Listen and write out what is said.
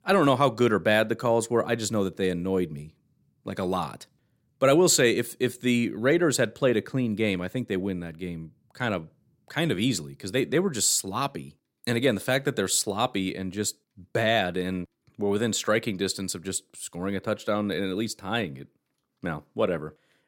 i don't know how good or bad the calls were i just know that they annoyed me like a lot but i will say if if the raiders had played a clean game i think they win that game kind of kind of easily because they, they were just sloppy and again the fact that they're sloppy and just bad and were within striking distance of just scoring a touchdown and at least tying it you now whatever